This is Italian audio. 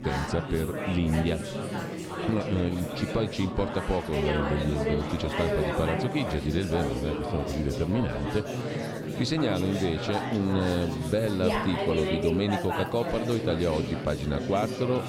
per l'India. Ci, poi ci importa poco degli, dell'ufficio stampa di Palazzo Chigi, a dire il vero, non è una questione così determinante. Vi segnalo invece un bel articolo di Domenico Cacopardo, Italia Oggi, pagina 4.